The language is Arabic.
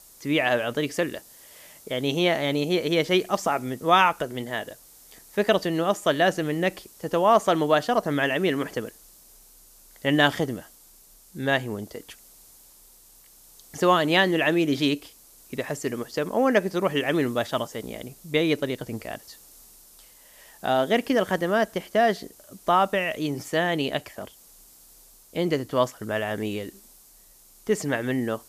تبيعها عن طريق سله يعني هي يعني هي, هي شيء اصعب من واعقد من هذا فكره أنه اصلا لازم انك تتواصل مباشره مع العميل المحتمل لانها خدمه ما هي منتج سواء يا يعني العميل يجيك اذا حس انه مهتم او انك تروح للعميل مباشرة يعني باي طريقة إن كانت غير كذا الخدمات تحتاج طابع انساني اكثر انت تتواصل مع العميل تسمع منه